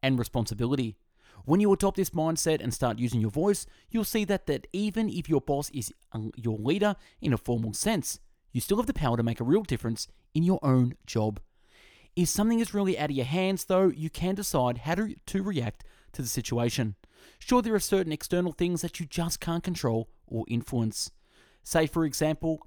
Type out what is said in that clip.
and responsibility. When you adopt this mindset and start using your voice, you'll see that, that even if your boss is your leader in a formal sense, you still have the power to make a real difference in your own job. If something is really out of your hands, though, you can decide how to, to react to the situation. Sure, there are certain external things that you just can't control or influence. Say, for example,